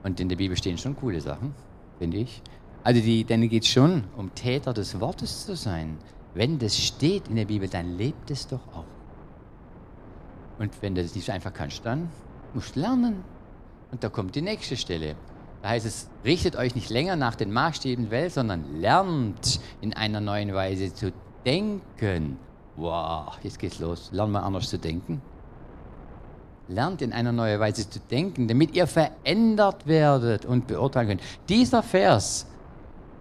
Und in der Bibel stehen schon coole Sachen. Ich. Also, dann geht es schon um Täter des Wortes zu sein. Wenn das steht in der Bibel, dann lebt es doch auch. Und wenn du das nicht so einfach kannst, dann musst du lernen. Und da kommt die nächste Stelle. Da heißt es, richtet euch nicht länger nach den Maßstäben der Welt, sondern lernt in einer neuen Weise zu denken. Wow, jetzt geht's es los. Lern mal anders zu denken. Lernt in einer neuen Weise zu denken, damit ihr verändert werdet und beurteilen könnt. Dieser Vers,